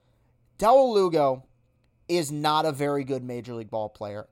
Dowell Lugo is not a very good major league ball player